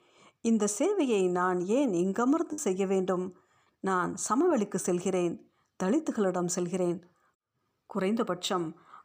இந்த சேவையை நான் ஏன் இங்கமர்ந்து செய்ய வேண்டும் நான் சமவெளிக்கு செல்கிறேன் தலித்துகளிடம் செல்கிறேன் குறைந்தபட்சம்